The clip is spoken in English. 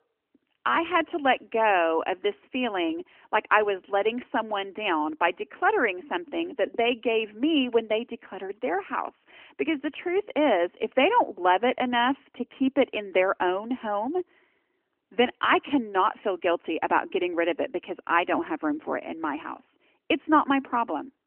I had to let go of this feeling like I was letting someone down by decluttering something that they gave me when they decluttered their house. Because the truth is, if they don't love it enough to keep it in their own home, then I cannot feel guilty about getting rid of it because I don't have room for it in my house. It's not my problem.